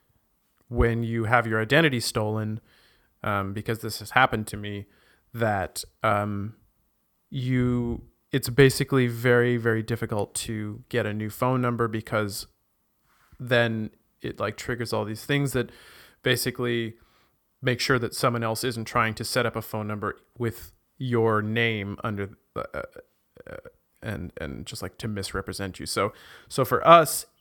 when you have your identity stolen. Um, because this has happened to me, that um, you it's basically very, very difficult to get a new phone number because then it like triggers all these things that basically make sure that someone else isn't trying to set up a phone number with your name under the, uh, and and just like to misrepresent you. So, so for us,